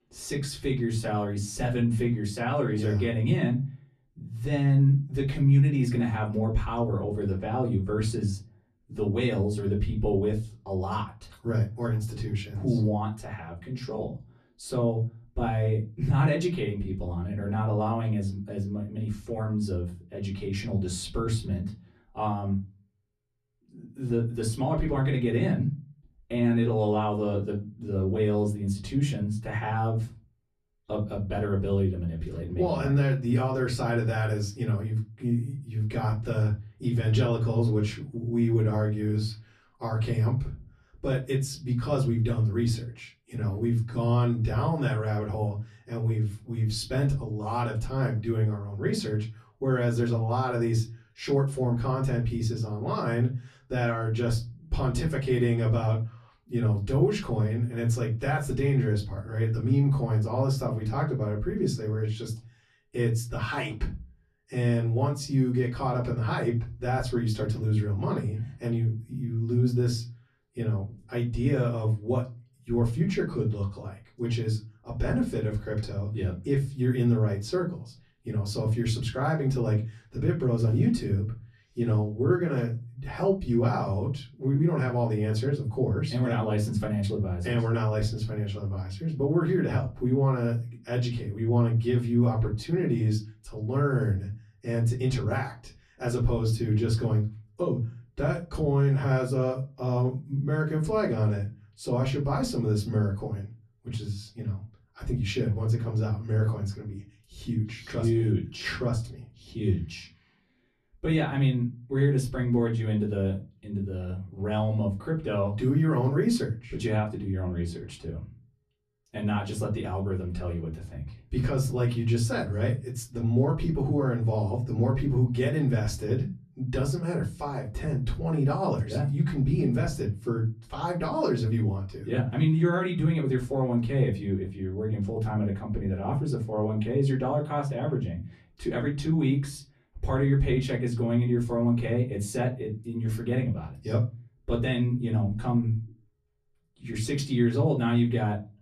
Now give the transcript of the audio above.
six figure salaries seven figure salaries yeah. are getting in then the community is going to have more power over the value versus the whales or the people with a lot, right, or institutions who want to have control. So by not educating people on it or not allowing as as m- many forms of educational disbursement, um, the the smaller people aren't going to get in, and it'll allow the the the whales, the institutions, to have. A, a better ability to manipulate and make well, more. and the the other side of that is, you know, you've you've got the evangelicals, which we would argue is our camp, but it's because we've done the research. You know, we've gone down that rabbit hole and we've we've spent a lot of time doing our own research. Whereas there's a lot of these short form content pieces online that are just pontificating about. You know, Dogecoin, and it's like that's the dangerous part, right? The meme coins, all this stuff we talked about it previously, where it's just, it's the hype, and once you get caught up in the hype, that's where you start to lose real money, and you you lose this, you know, idea of what your future could look like, which is a benefit of crypto, yep. If you're in the right circles, you know. So if you're subscribing to like the Bit Bros on YouTube you know we're going to help you out we, we don't have all the answers of course and we're but, not licensed financial advisors and we're not licensed financial advisors but we're here to help we want to educate we want to give you opportunities to learn and to interact as opposed to just going oh that coin has a, a american flag on it so i should buy some of this Miracoin, which is you know i think you should once it comes out Maricoin is going to be huge. huge trust me huge trust me huge but yeah, I mean, we're here to springboard you into the into the realm of crypto. Do your own research, but you have to do your own research too, and not just let the algorithm tell you what to think. Because, like you just said, right? It's the more people who are involved, the more people who get invested. Doesn't matter five, ten, twenty dollars. Yeah. $20. you can be invested for five dollars if you want to. Yeah, I mean, you're already doing it with your four hundred one k. If you if you're working full time at a company that offers a four hundred one k, is your dollar cost averaging to every two weeks? Part of your paycheck is going into your 401k. It's set it, and you're forgetting about it. Yep. But then, you know, come you're 60 years old, now you've got